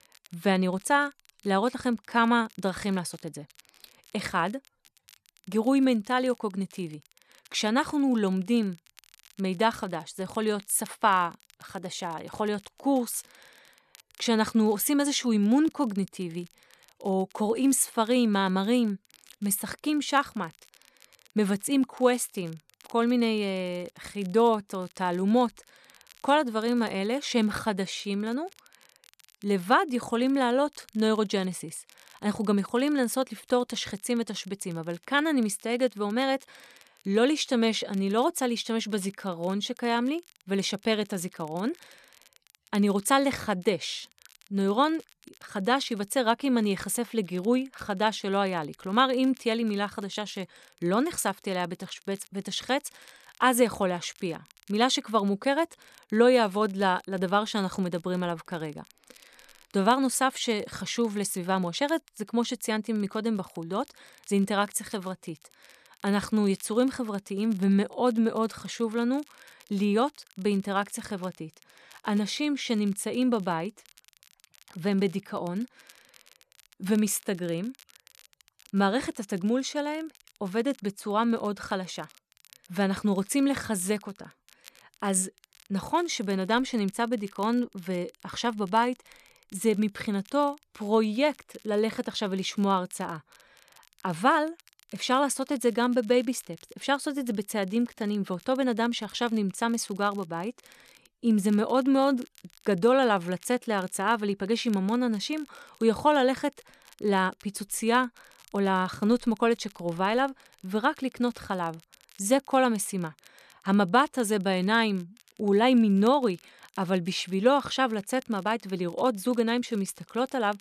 ואני רוצה להראות לכם כמה דרכים לעשות את זה. אחד, גירוי מנטלי או קוגנטיבי. כשאנחנו לומדים מידע חדש, זה יכול להיות שפה חדשה, יכול להיות קורס, כשאנחנו עושים איזשהו אימון קוגנטיבי, או קוראים ספרים, מאמרים, משחקים שחמט, מבצעים קווסטים, כל מיני אה, חידות או תעלומות, כל הדברים האלה שהם חדשים לנו, לבד יכולים לעלות נוירוג'נסיס. אנחנו גם יכולים לנסות לפתור תשחצים ותשבצים, אבל כאן אני מסתייגת ואומרת, לא להשתמש, אני לא רוצה להשתמש בזיכרון שקיים לי ולשפר את הזיכרון, אני רוצה לחדש. נוירון חדש ייווצר רק אם אני אחשף לגירוי חדש שלא היה לי. כלומר, אם תהיה לי מילה חדשה שלא נחשפתי אליה בתשבץ ותשחץ, אז זה יכול להשפיע. מילה שכבר מוכרת לא יעבוד לדבר שאנחנו מדברים עליו כרגע. דבר נוסף שחשוב לסביבה מאושרת, זה כמו שציינתי מקודם בחולדות, זה אינטראקציה חברתית. אנחנו יצורים חברתיים, ומאוד מאוד חשוב לנו להיות באינטראקציה חברתית. אנשים שנמצאים בבית, והם בדיכאון, ומסתגרים, מערכת התגמול שלהם עובדת בצורה מאוד חלשה, ואנחנו רוצים לחזק אותה. אז נכון שבן אדם שנמצא בדיכאון ועכשיו בבית, זה מבחינתו פרויקט ללכת עכשיו ולשמוע הרצאה. אבל אפשר לעשות את זה גם בבייבי סטפס, אפשר לעשות את זה בצעדים קטנים, ואותו בן אדם שעכשיו נמצא מסוגר בבית, אם זה מאוד מאוד גדול עליו לצאת להרצאה ולהיפגש עם המון אנשים, הוא יכול ללכת לפיצוצייה או לחנות מכולת שקרובה אליו, ורק לקנות חלב. זה כל המשימה. המבט הזה בעיניים... הוא אולי מינורי, אבל בשבילו עכשיו לצאת מהבית ולראות זוג עיניים שמסתכלות עליו,